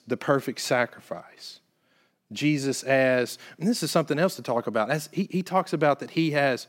the perfect sacrifice, Jesus as and this is something else to talk about. As he, he talks about that he has